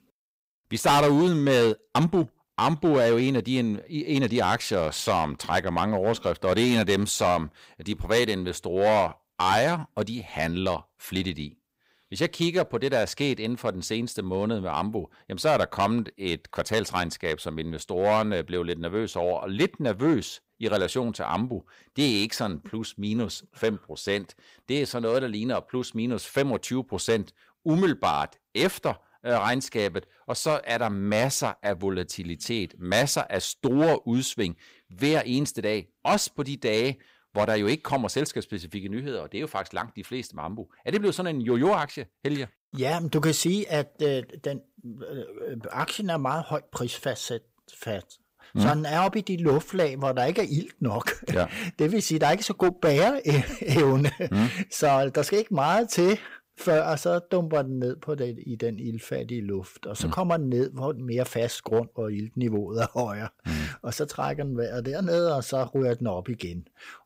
Vi starter ude med Ambu, Ambu er jo en af, de, en af de aktier, som trækker mange overskrifter, og det er en af dem, som de private investorer ejer, og de handler flittigt i. Hvis jeg kigger på det, der er sket inden for den seneste måned med Ambu, jamen, så er der kommet et kvartalsregnskab, som investorerne blev lidt nervøse over. Og lidt nervøs i relation til Ambu, det er ikke sådan plus minus 5 Det er sådan noget, der ligner plus minus 25 procent umiddelbart efter regnskabet, og så er der masser af volatilitet, masser af store udsving hver eneste dag, også på de dage, hvor der jo ikke kommer selskabsspecifikke nyheder, og det er jo faktisk langt de fleste mambo. Er det blevet sådan en jo jo Helge? Ja, men du kan sige, at øh, den, øh, øh, aktien er meget højt prisfat fat, så mm. den er oppe i de luftlag, hvor der ikke er ilt nok. Ja. Det vil sige, at der er ikke er så god bæreevne, mm. så der skal ikke meget til, før, og så dumper den ned på det, i den ildfattige luft, og så kommer den ned, hvor den mere fast grund- og ildniveauet er højere. Og så trækker den vejret dernede, og så ryger den op igen.